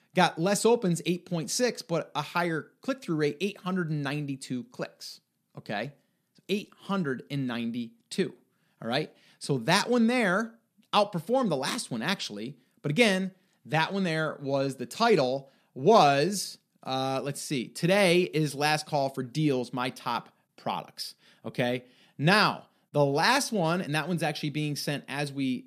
got less opens, eight point six, but a higher click through rate, eight hundred ninety two clicks. Okay, so eight hundred and ninety two. All right, so that one there outperformed the last one actually, but again. That one there was the title was uh, let's see today is last call for deals my top products okay now the last one and that one's actually being sent as we